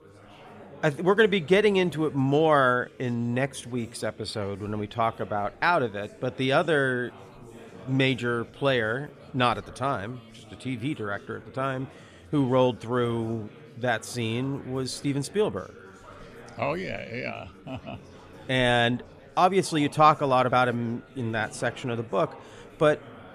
I th- we're going to be getting into it more in next week's episode when we talk about Out of It. But the other major player, not at the time, just a TV director at the time, who rolled through that scene was Steven Spielberg. Oh, yeah. Yeah. and. Obviously, you talk a lot about him in that section of the book, but